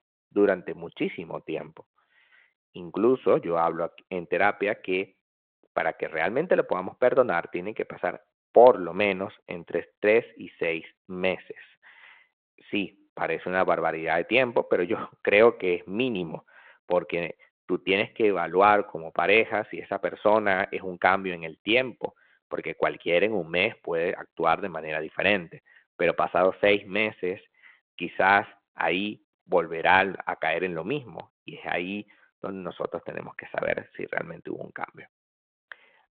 durante muchísimo tiempo. Incluso yo hablo en terapia que para que realmente lo podamos perdonar, tiene que pasar por lo menos entre tres y seis meses. Sí, parece una barbaridad de tiempo, pero yo creo que es mínimo, porque. Tú tienes que evaluar como pareja si esa persona es un cambio en el tiempo, porque cualquiera en un mes puede actuar de manera diferente, pero pasado seis meses, quizás ahí volverá a caer en lo mismo y es ahí donde nosotros tenemos que saber si realmente hubo un cambio.